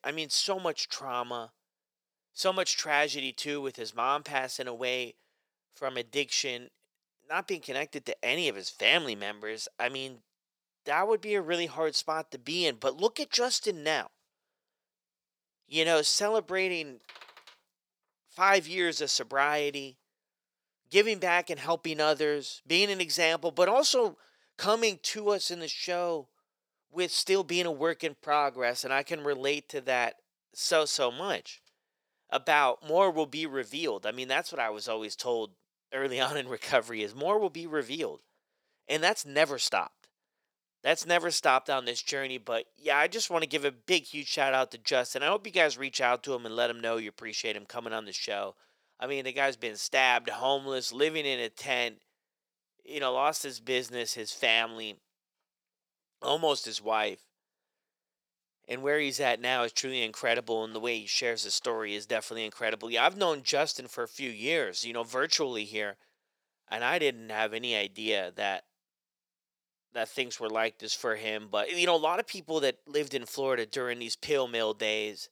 I mean, so much trauma so much tragedy too with his mom passing away from addiction, not being connected to any of his family members. I mean, that would be a really hard spot to be in, but look at Justin now. You know, celebrating 5 years of sobriety, giving back and helping others, being an example, but also coming to us in the show with still being a work in progress and I can relate to that so so much about more will be revealed. I mean that's what I was always told early on in recovery is more will be revealed. And that's never stopped. That's never stopped on this journey, but yeah, I just want to give a big huge shout out to Justin. I hope you guys reach out to him and let him know you appreciate him coming on the show. I mean, the guy's been stabbed, homeless, living in a tent. You know, lost his business, his family, almost his wife and where he's at now is truly incredible and the way he shares his story is definitely incredible yeah i've known justin for a few years you know virtually here and i didn't have any idea that that things were like this for him but you know a lot of people that lived in florida during these pill mill days